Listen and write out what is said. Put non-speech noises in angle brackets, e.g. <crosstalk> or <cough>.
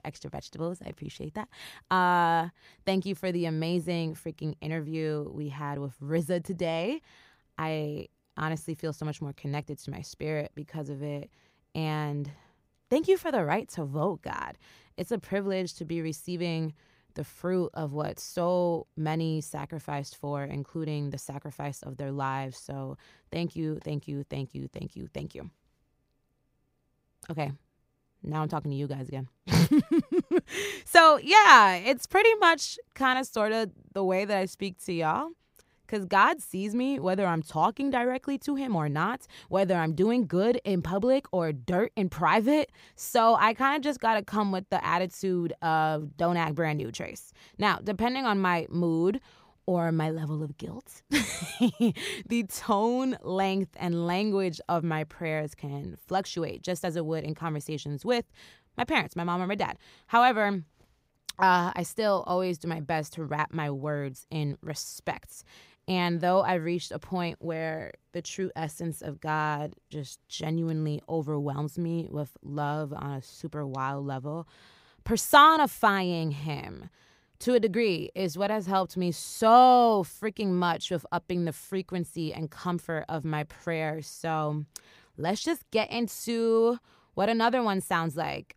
extra vegetables. i appreciate that. Uh, thank you for the amazing, freaking interview we had with riza today. i honestly feel so much more connected to my spirit because of it. and thank you for the right to vote, god. it's a privilege to be receiving the fruit of what so many sacrificed for, including the sacrifice of their lives. so thank you, thank you, thank you, thank you, thank you. Okay. Now I'm talking to you guys again. <laughs> so, yeah, it's pretty much kind of sort of the way that I speak to y'all cuz God sees me whether I'm talking directly to him or not, whether I'm doing good in public or dirt in private. So, I kind of just got to come with the attitude of don't act brand new trace. Now, depending on my mood, or my level of guilt. <laughs> the tone, length, and language of my prayers can fluctuate just as it would in conversations with my parents, my mom, or my dad. However, uh, I still always do my best to wrap my words in respect. And though I've reached a point where the true essence of God just genuinely overwhelms me with love on a super wild level, personifying Him to a degree is what has helped me so freaking much with upping the frequency and comfort of my prayer. So, let's just get into what another one sounds like.